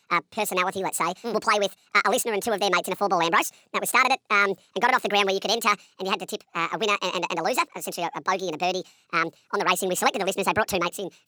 uh, personality, let's say, mm. will play with uh, a listener and two of their mates in a four-ball Ambrose. That was started at... And got it off the ground where you could enter, and you had to tip uh, a winner and, and and a loser, essentially a, a bogey and a birdie, um, on the racing. We selected the listeners. They brought two mates in